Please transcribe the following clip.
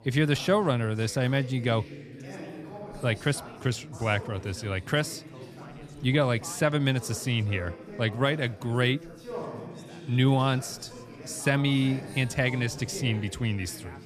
if you're the showrunner of this i imagine you go like chris chris black wrote this you're like chris you got like seven minutes of scene here like write a great nuanced semi-antagonistic scene between these three